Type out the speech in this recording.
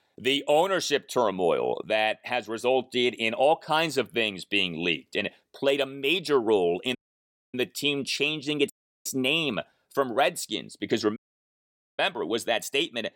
the ownership turmoil that has resulted in all kinds of things being leaked, and played a major role in the team changing its name. From Redskins, because remember, it was that statement